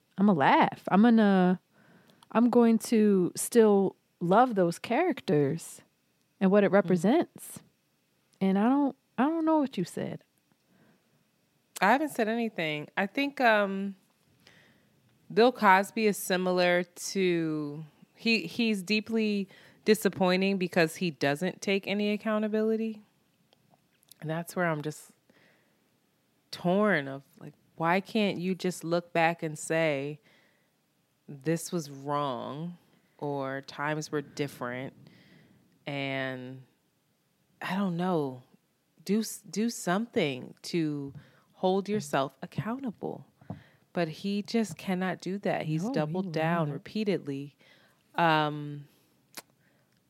i'm gonna laugh i'm gonna I'm going to still love those characters and what it represents and i don't I don't know what you said. I haven't said anything i think um Bill Cosby is similar to he he's deeply disappointing because he doesn't take any accountability and that's where i'm just torn of like why can't you just look back and say this was wrong or times were different and i don't know do, do something to hold yourself accountable but he just cannot do that he's no, doubled he down was. repeatedly um